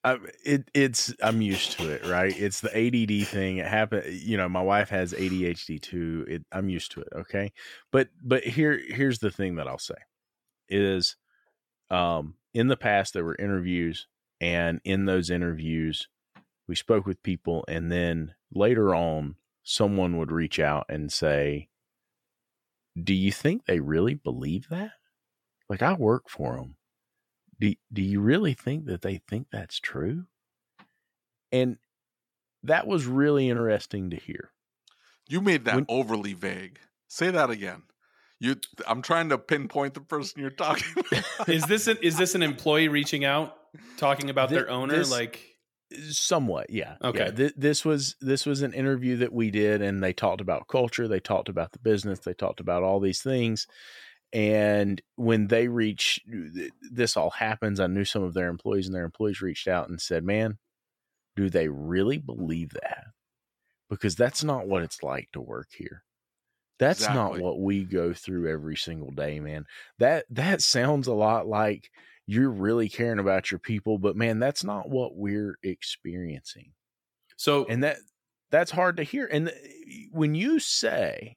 I, it, it's I'm used to it, right? It's the ADD thing. It happened. You know, my wife has ADHD too. It I'm used to it. Okay, but but here here's the thing that I'll say is um, in the past there were interviews. And in those interviews, we spoke with people, and then later on, someone would reach out and say, "Do you think they really believe that? Like I work for them Do, do you really think that they think that's true?" And that was really interesting to hear. You made that when, overly vague. Say that again you I'm trying to pinpoint the person you're talking about. is this a, is this an employee reaching out? talking about this, their owner like somewhat yeah okay yeah. Th- this was this was an interview that we did and they talked about culture they talked about the business they talked about all these things and when they reach th- this all happens i knew some of their employees and their employees reached out and said man do they really believe that because that's not what it's like to work here that's exactly. not what we go through every single day man that that sounds a lot like you're really caring about your people but man that's not what we're experiencing so and that that's hard to hear and th- when you say